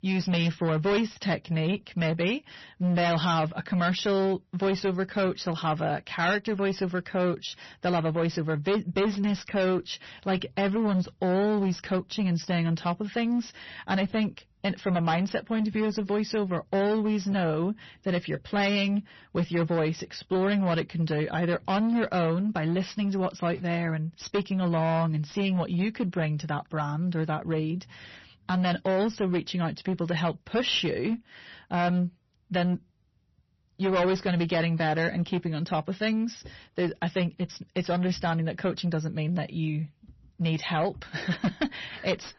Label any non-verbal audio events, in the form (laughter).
use me for voice technique, maybe. They'll have a commercial voiceover coach, they'll have a character voiceover coach, they'll have a voiceover vi- business coach. Like, everyone's always coaching and staying on top of things. And I think. From a mindset point of view, as a voiceover, always know that if you're playing with your voice, exploring what it can do, either on your own by listening to what's out there and speaking along and seeing what you could bring to that brand or that read, and then also reaching out to people to help push you, um, then you're always going to be getting better and keeping on top of things. There's, I think it's it's understanding that coaching doesn't mean that you need help (laughs) it's